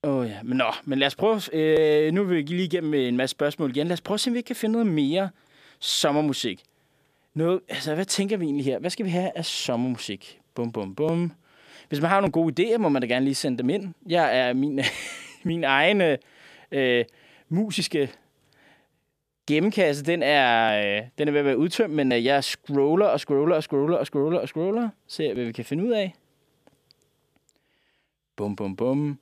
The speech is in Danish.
Åh oh ja, men nå, men lad os prøve, nu vil vi lige igennem en masse spørgsmål igen. Lad os prøve at se, om vi kan finde noget mere sommermusik. Noget, altså hvad tænker vi egentlig her? Hvad skal vi have af sommermusik? Bum, bum, bum. Hvis man har nogle gode idéer, må man da gerne lige sende dem ind. Jeg er min, min egne øh, musiske Gemkasse, den er, øh, den er ved at være udtømt, men øh, jeg scroller og scroller og scroller og scroller og scroller. Se, hvad vi kan finde ud af. Bum, bum, bum.